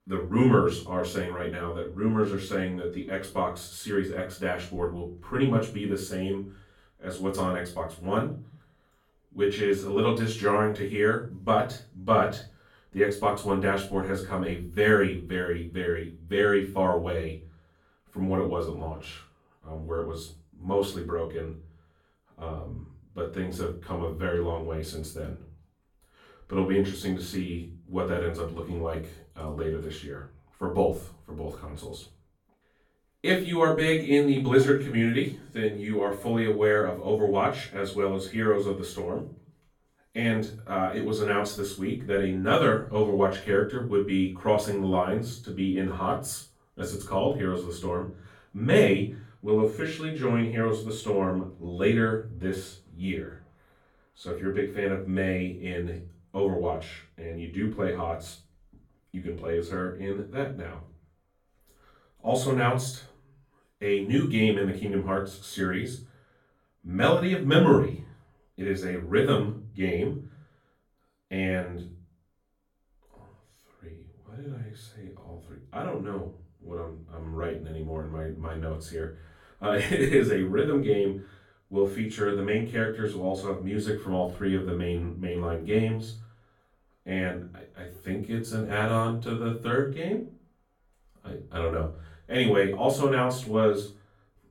the rumors are saying right now, that rumors are saying that the Xbox Series X dashboard will pretty much be the same as what's on Xbox One, which is a little disjarring to hear, but but the xbox one dashboard has come a very very very very far way from what it was at launch um, where it was mostly broken um, but things have come a very long way since then but it'll be interesting to see what that ends up looking like uh, later this year for both for both consoles if you are big in the blizzard community then you are fully aware of overwatch as well as heroes of the storm and uh, it was announced this week that another Overwatch character would be crossing the lines to be in HOTS, as it's called, Heroes of the Storm. May will officially join Heroes of the Storm later this year. So if you're a big fan of May in Overwatch and you do play HOTS, you can play as her in that now. Also announced a new game in the Kingdom Hearts series, Melody of Memory. It is a rhythm game, and all three, why did I say all three? I don't know what I'm, I'm writing anymore in my, my notes here. Uh, it is a rhythm game, will feature the main characters, will also have music from all three of the main mainline games, and I, I think it's an add-on to the third game? I, I don't know. Anyway, also announced was